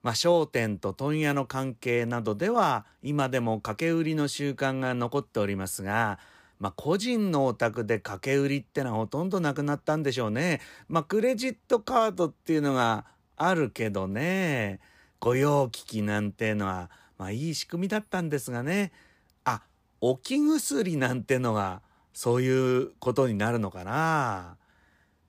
まあ、商店と問屋の関係などでは、今でも駆け売りの習慣が残っておりますが、まあ、個人のお宅で駆け売りってのはほとんどなくなったんでしょうね。まあ、クレジットカードっていうのがあるけどね。雇用機器なんていうのは、まあ、いい仕組みだったんですがね。あ、おき薬なんていうのが、そういうことになるのかな